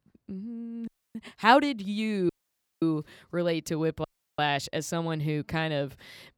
how did you relate to Whiplash as someone who kind of